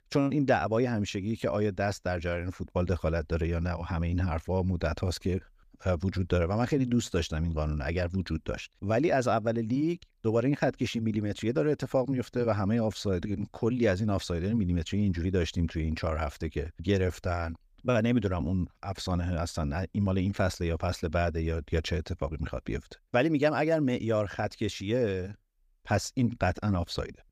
چون این دعوای همیشگیه که آیا دست در جریان فوتبال دخالت داره یا نه و همه این حرفها مدت هاست که وجود داره و من خیلی دوست داشتم این قانون اگر وجود داشت ولی از اول لیگ دوباره این خط کشی داره اتفاق میفته و همه آفساید کلی از این آفساید میلیمتری اینجوری داشتیم توی این چهار هفته که گرفتن و نمیدونم اون افسانه اصلا این مال این فصله یا فصل بعد یا یا چه اتفاقی میخواد بیفته ولی میگم اگر معیار خط کشیه پس این قطعا آفسایده